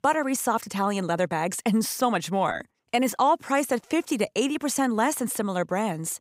buttery soft Italian leather bags, and so much more. And it's all priced at 50 to 80% less than similar brands.